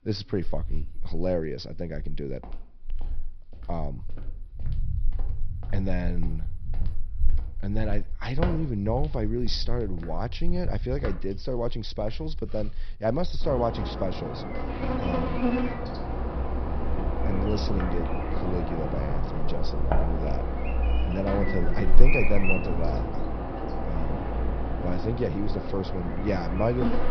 this is pretty fucking hilarious. I think I can do that. Um. And then, and then I, I don't even know if I really started watching it. I feel like I did start watching specials, but then yeah, I must have started watching specials, um. And listening to Caligula by Anthony not like I knew that, and then I went to I think I then went to that, um, but I think yeah he was the first one yeah I might have